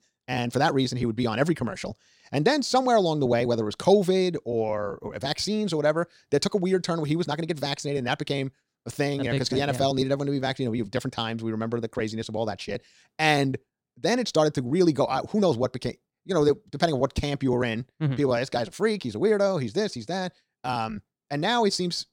and for that reason he would be on every commercial and then somewhere along the way whether it was COVID or or vaccines or whatever that took a weird turn where he was not going to get vaccinated and that became. A thing, the you know, because the big, NFL yeah. needed everyone to be vaccinated. We have different times. We remember the craziness of all that shit. And then it started to really go out. Who knows what became you know, they, depending on what camp you were in, mm-hmm. people were like this guy's a freak, he's a weirdo, he's this, he's that. Um and now it seems